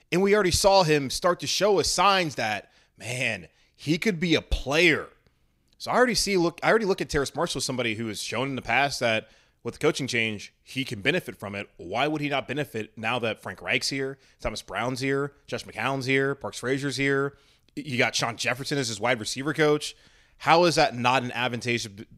And we already saw him start to show us signs that, man, he could be a player. So I already see, look, I already look at Terrace Marshall as somebody who has shown in the past that. With the coaching change, he can benefit from it. Why would he not benefit now that Frank Reich's here, Thomas Brown's here, Josh McCown's here, Parks Frazier's here? You got Sean Jefferson as his wide receiver coach. How is that not an advantageous,